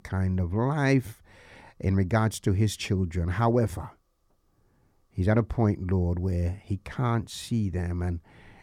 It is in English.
kind of life in regards to his children however he's at a point lord where he can't see them and